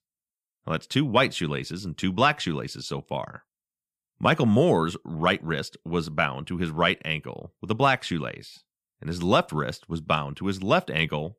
Now that's two white shoelaces and two black shoelaces so far. Michael Moore's right wrist was bound to his right ankle with a black shoelace, and his left wrist was bound to his left ankle